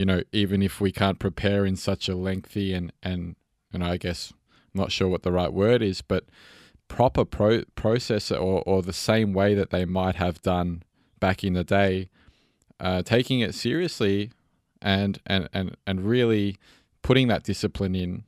know even if we can't prepare in such a lengthy and and and I guess I'm not sure what the right word is but proper pro- process or or the same way that they might have done back in the day uh, taking it seriously and, and and and really putting that discipline in